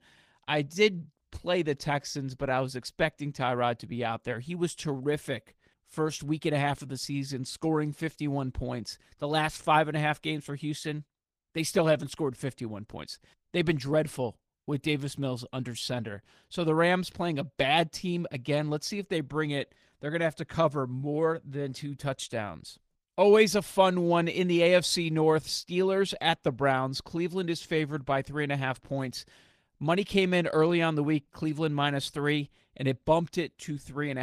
I did play the Texans, but I was expecting Tyrod to be out there. He was terrific first week and a half of the season, scoring 51 points. The last five and a half games for Houston, they still haven't scored 51 points. They've been dreadful. With Davis Mills under center. So the Rams playing a bad team again. Let's see if they bring it. They're going to have to cover more than two touchdowns. Always a fun one in the AFC North. Steelers at the Browns. Cleveland is favored by three and a half points. Money came in early on the week. Cleveland minus three, and it bumped it to three and